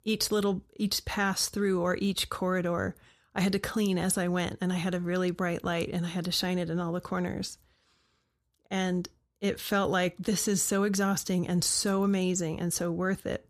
each little each pass through or each corridor I had to clean as I went and I had a really bright light and I had to shine it in all the corners. And it felt like this is so exhausting and so amazing and so worth it,